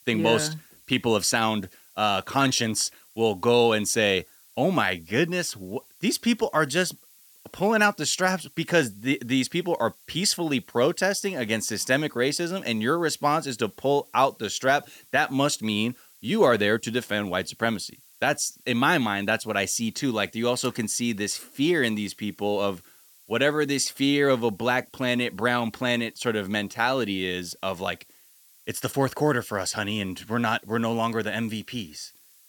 I think yeah. most people of sound uh, conscience will go and say, oh my goodness, wh- these people are just pulling out the straps because th- these people are peacefully protesting against systemic racism. And your response is to pull out the strap. That must mean you are there to defend white supremacy. That's, in my mind, that's what I see too. Like, you also can see this fear in these people of, whatever this fear of a black planet brown planet sort of mentality is of like it's the fourth quarter for us honey and we're not we're no longer the mvps